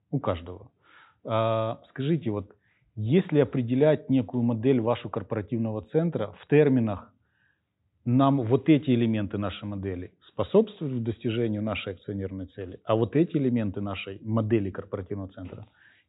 у каждого скажите вот если определять некую модель вашего корпоративного центра в терминах нам вот эти элементы нашей модели способствуют достижению нашей акционерной цели а вот эти элементы нашей модели корпоративного центра